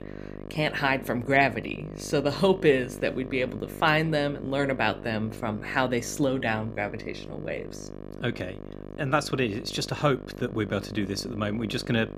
can't hide from gravity. So the hope is that we'd be able to find them and learn about them from how they slow down gravitational waves. Okay. And that's what it is. It's just a hope that we're able to do this at the moment. We're just going to